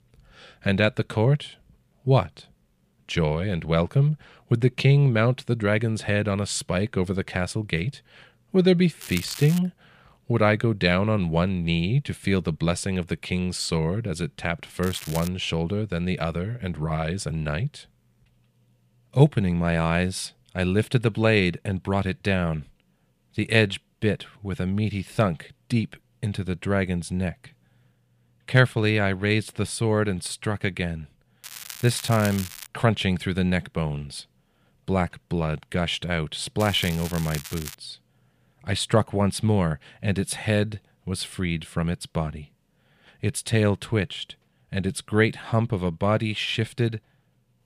and at the court what joy and welcome would the king mount the dragon's head on a spike over the castle gate would there be feasting would I go down on one knee to feel the blessing of the king's sword as it tapped first one shoulder, then the other, and rise a knight? Opening my eyes, I lifted the blade and brought it down. The edge bit with a meaty thunk deep into the dragon's neck. Carefully I raised the sword and struck again, this time crunching through the neck bones. Black blood gushed out, splashing over my boots. I struck once more, and its head was freed from its body. Its tail twitched, and its great hump of a body shifted,